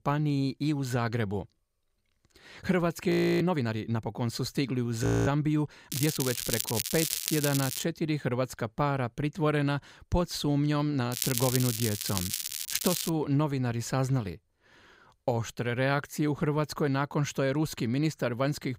i u Zagrebu. Hrvatski novinari napokon su stigli u Zambiju, gdje su već preko pet tjedana četiri hrvatska para pritvorena pod sumnjom na trgovinu djecom. Što su novinari saznali? Oštre reakcije u Hrvatskoj nakon što je ruski ministar